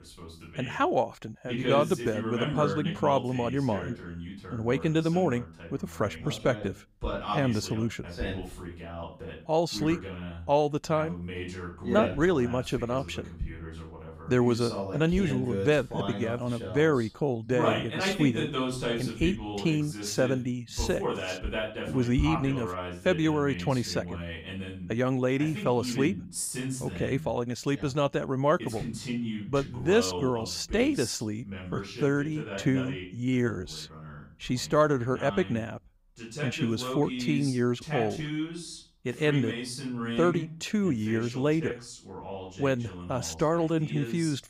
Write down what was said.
And how often have you gone to bed with a puzzling problem on your mind and wakened in the morning with a fresh perspective and a solution? All sleep, all the time? Not really much of an option. There was a, an unusual event that began on a very cold day in Sweden. In 1876. It was the evening of February 22nd. A young lady fell asleep. Okay, falling asleep is not that remarkable. But this girl stayed asleep for 32 years. She started her epic nap when she was 14 years old. It ended 32 years later when a startled and confused